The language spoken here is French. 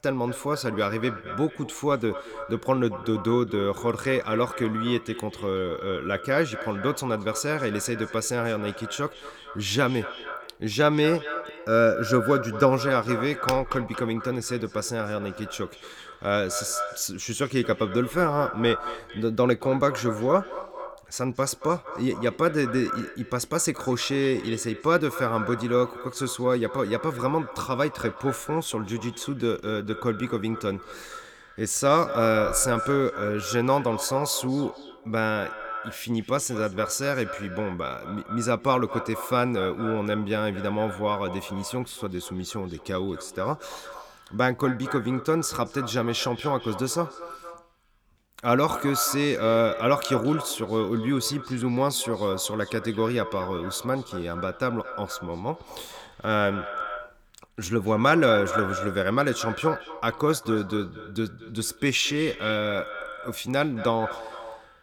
tellement de fois. Ça lui arrivait beaucoup de fois de, de prendre le dos de Jorge alors que lui était contre euh, la cage. Il prend le dos de son adversaire et il essaye de passer un air naked shock. Jamais! Jamais euh, je vois du danger arriver quand Colby Covington essaie de passer un rear naked euh, c- c- c- Je suis sûr qu'il est capable de le faire, hein, mais d- dans les combats que je vois, ça ne passe pas. Il y- y a pas il y- y passe pas ses crochets, il essaye pas de faire un bodylock ou quoi que ce soit. Il n'y a, a pas vraiment de travail très profond sur le jiu-jitsu de, euh, de Colby Covington. Et ça, euh, c'est un peu euh, gênant dans le sens où... Ben, il finit pas ses adversaires et puis bon, bah, mis à part le côté fan euh, où on aime bien évidemment voir euh, des finitions, que ce soit des soumissions ou des chaos, etc. Ben Colby Covington ne sera peut-être jamais champion à cause de ça. Alors, que c'est, euh, alors qu'il roule sur euh, lui aussi plus ou moins sur, euh, sur la catégorie, à part euh, Ousmane qui est imbattable en ce moment. Euh, je le vois mal, je le, je le verrais mal être champion à cause de ce de, de, de, de pécher euh, au final dans...